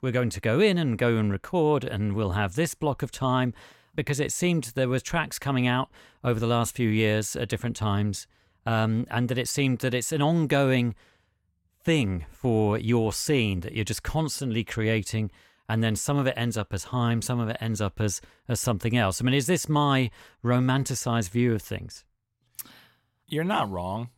we're going to go in and go and record and we'll have this block of time because it seemed there were tracks coming out over the last few years at different times um, and that it seemed that it's an ongoing thing for your scene that you're just constantly creating, and then some of it ends up as heim, some of it ends up as as something else. I mean, is this my romanticized view of things? You're not wrong.